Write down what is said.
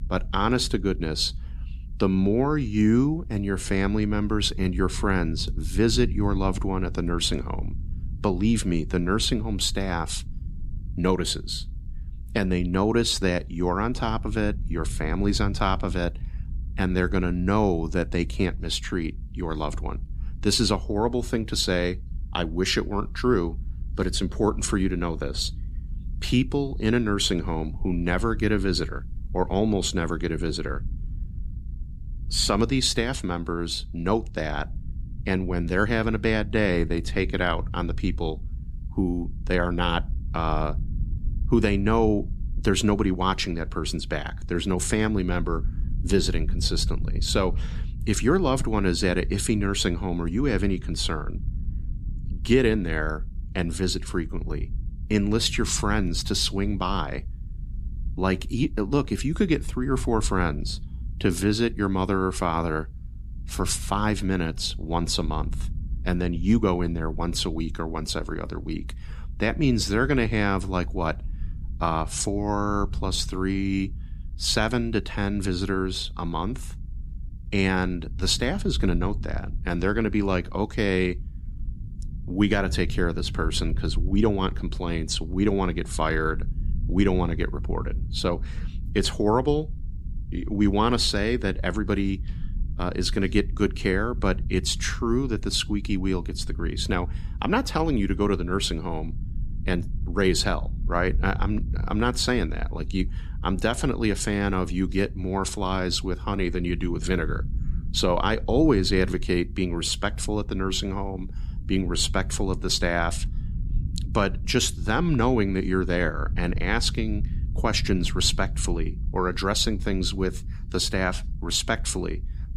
but honest to goodness, the more you and your family members and your friends visit your loved one at the nursing home, believe me, the nursing home staff notices and they notice that you're on top of it. Your family's on top of it and they're going to know that they can't mistreat your loved one. This is a horrible thing to say i wish it weren't true but it's important for you to know this people in a nursing home who never get a visitor or almost never get a visitor some of these staff members note that and when they're having a bad day they take it out on the people who they are not uh, who they know there's nobody watching that person's back there's no family member visiting consistently so if your loved one is at an iffy nursing home or you have any concern Get in there and visit frequently. Enlist your friends to swing by. Like, look, if you could get three or four friends to visit your mother or father for five minutes once a month, and then you go in there once a week or once every other week, that means they're going to have like what, uh, four plus three, seven to 10 visitors a month. And the staff is going to note that and they're going to be like, okay we got to take care of this person cuz we don't want complaints we don't want to get fired we don't want to get reported so it's horrible we want to say that everybody uh, is going to get good care but it's true that the squeaky wheel gets the grease now i'm not telling you to go to the nursing home and raise hell right I, i'm i'm not saying that like you i'm definitely a fan of you get more flies with honey than you do with vinegar so i always advocate being respectful at the nursing home being respectful of the staff, but just them knowing that you're there and asking questions respectfully or addressing things with the staff respectfully,